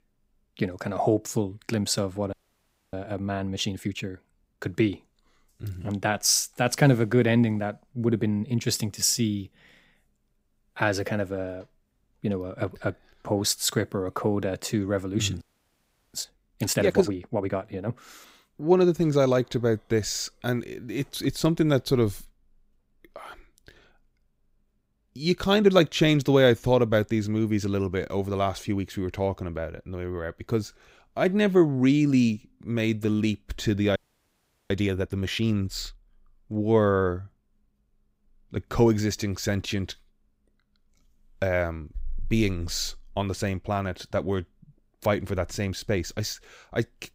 you know, kind of hopeful glimpse of what a, a man-machine future could be. Mm-hmm. And that's, that's kind of a good ending that would have been interesting to see as a kind of a, you know, a, a postscript or a coda to Revolutions mm-hmm. instead yeah, of what we, what we got, you know? One of the things I liked about this, and it, it's it's something that sort of... You kind of like changed the way I thought about these movies a little bit over the last few weeks we were talking about it and the way we were at because... I'd never really made the leap to the idea that the machines were like coexisting sentient um, beings on the same planet that were fighting for that same space. I, I,